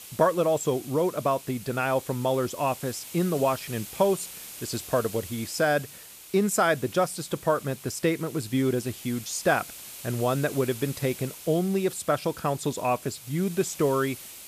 Bartlett also wrote about the denial from Mueller's office in the Washington Post. This is part of what he said. Inside the Justice Department, the statement was viewed as a huge step and one that would have been taken only if Special Counsel's office viewed the story